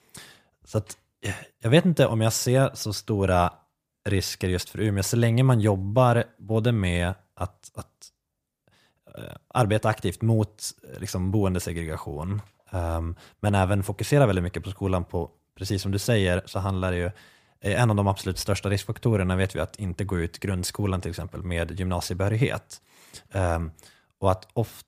så att jag vet inte om jag ser så stora risker just för Umeå. Så länge man jobbar både med att, att uh, arbeta aktivt mot liksom, boendesegregation um, men även fokusera väldigt mycket på skolan på, precis som du säger, så handlar det ju en av de absolut största riskfaktorerna, vet vi, att inte gå ut grundskolan, till exempel, med gymnasiebehörighet. Um, och att